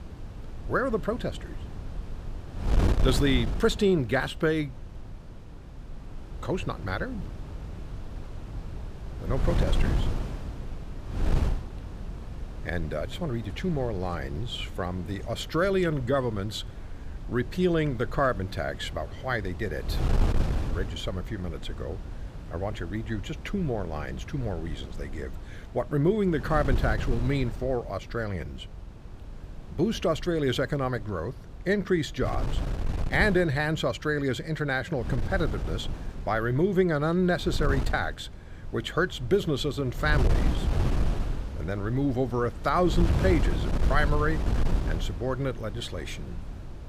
Where are the protesters? Does the pristine gaspe coast not matter? There are no protesters and uh, I just want to read you two more lines from the Australian Government's. Repealing the carbon tax, about why they did it. I read you some a few minutes ago. I want to read you just two more lines, two more reasons they give. What removing the carbon tax will mean for Australians boost Australia's economic growth, increase jobs, and enhance Australia's international competitiveness by removing an unnecessary tax which hurts businesses and families. And then remove over a thousand pages of primary and subordinate legislation.